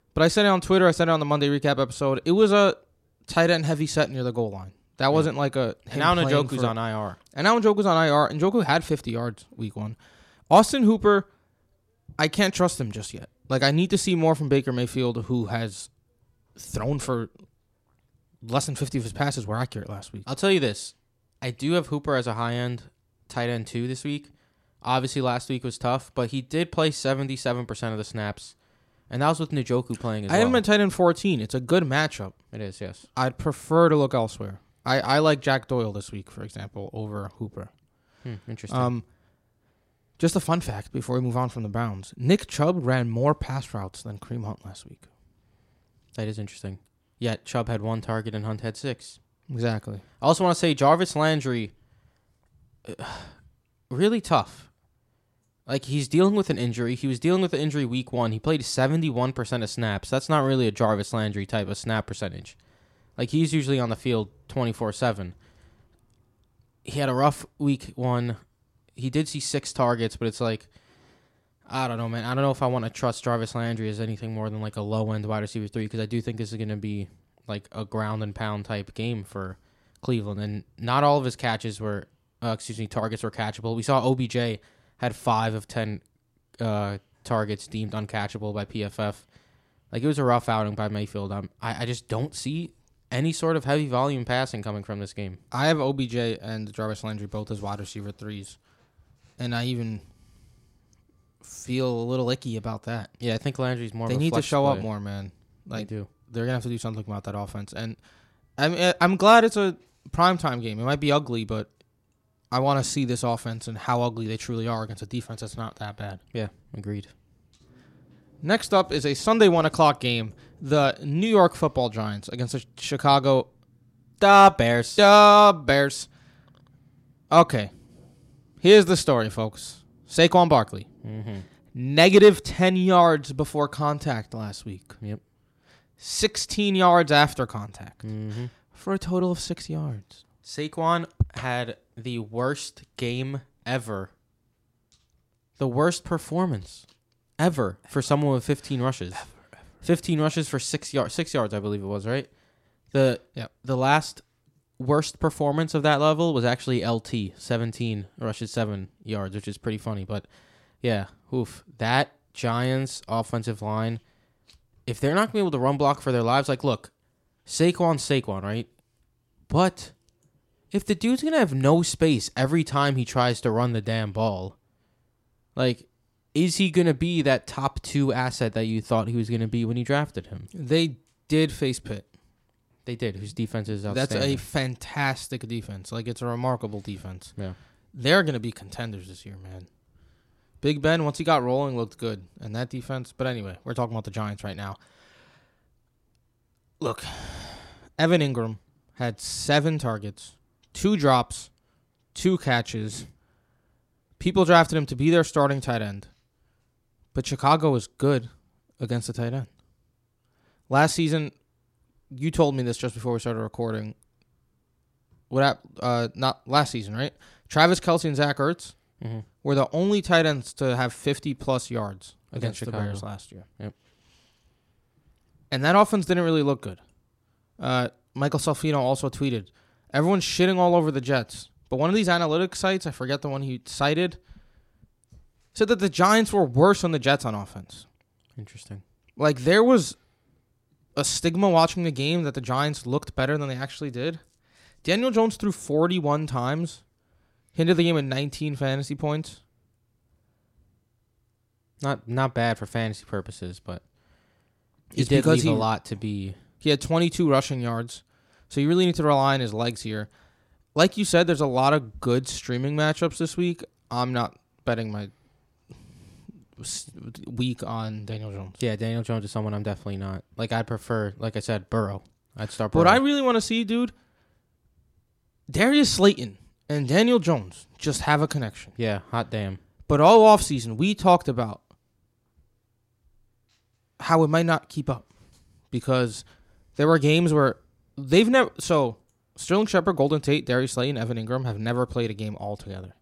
But I said it on Twitter, I said it on the Monday recap episode. It was a tight end heavy set near the goal line. That wasn't yeah. like a... And now Njoku's for, on IR. And now Njoku's on IR. Njoku had 50 yards week one. Austin Hooper, I can't trust him just yet. Like, I need to see more from Baker Mayfield, who has thrown for less than 50 of his passes were accurate last week. I'll tell you this. I do have Hooper as a high-end tight end, two this week. Obviously, last week was tough, but he did play 77% of the snaps. And that was with Njoku playing as I well. I am a tight end 14. It's a good matchup. It is, yes. I'd prefer to look elsewhere. I, I like Jack Doyle this week, for example, over Hooper. Hmm, interesting. Um, just a fun fact before we move on from the bounds Nick Chubb ran more pass routes than Cream Hunt last week. That is interesting. Yet Chubb had one target and Hunt had six. Exactly. I also want to say Jarvis Landry, really tough. Like he's dealing with an injury. He was dealing with an injury week one. He played 71% of snaps. That's not really a Jarvis Landry type of snap percentage. Like he's usually on the field twenty four seven. He had a rough week one. He did see six targets, but it's like, I don't know, man. I don't know if I want to trust Jarvis Landry as anything more than like a low end wide receiver three because I do think this is going to be like a ground and pound type game for Cleveland, and not all of his catches were, uh, excuse me, targets were catchable. We saw OBJ had five of ten uh, targets deemed uncatchable by PFF. Like it was a rough outing by Mayfield. Um, I, I just don't see. Any sort of heavy volume passing coming from this game? I have OBJ and Jarvis Landry both as wide receiver threes, and I even feel a little icky about that. Yeah, I think Landry's more. They of a need flush to show play. up more, man. Like they do. They're gonna have to do something about that offense. And I'm I'm glad it's a primetime game. It might be ugly, but I want to see this offense and how ugly they truly are against a defense that's not that bad. Yeah, agreed. Next up is a Sunday one o'clock game. The New York football giants against the sh- Chicago da Bears. The da Bears. Okay. Here's the story, folks. Saquon Barkley, negative mm-hmm. 10 yards before contact last week. Yep. 16 yards after contact mm-hmm. for a total of six yards. Saquon had the worst game ever. The worst performance ever for someone with 15 rushes. Ever. 15 rushes for 6 yards 6 yards i believe it was right the yeah the last worst performance of that level was actually LT 17 rushes 7 yards which is pretty funny but yeah Oof. that giants offensive line if they're not going to be able to run block for their lives like look saquon saquon right but if the dude's going to have no space every time he tries to run the damn ball like is he going to be that top two asset that you thought he was going to be when you drafted him? They did face pit. They did. His defense is outstanding. That's a fantastic defense. Like, it's a remarkable defense. Yeah. They're going to be contenders this year, man. Big Ben, once he got rolling, looked good. And that defense. But anyway, we're talking about the Giants right now. Look, Evan Ingram had seven targets, two drops, two catches. People drafted him to be their starting tight end. But Chicago is good against the tight end. Last season, you told me this just before we started recording. What uh, Not last season, right? Travis Kelsey and Zach Ertz mm-hmm. were the only tight ends to have 50 plus yards against, against the Bears last year. Yep. And that offense didn't really look good. Uh, Michael Selfino also tweeted Everyone's shitting all over the Jets. But one of these analytics sites, I forget the one he cited. Said that the Giants were worse than the Jets on offense. Interesting. Like there was a stigma watching the game that the Giants looked better than they actually did. Daniel Jones threw forty one times, hindered the game at nineteen fantasy points. Not not bad for fantasy purposes, but it did leave he did need a lot to be He had twenty two rushing yards. So you really need to rely on his legs here. Like you said, there's a lot of good streaming matchups this week. I'm not betting my weak on Daniel Jones. Yeah, Daniel Jones is someone I'm definitely not. Like, I'd prefer, like I said, Burrow. I'd start Burrow. What I really want to see, dude, Darius Slayton and Daniel Jones just have a connection. Yeah, hot damn. But all offseason, we talked about how it might not keep up. Because there were games where they've never... So, Sterling Shepard, Golden Tate, Darius Slayton, Evan Ingram have never played a game all together.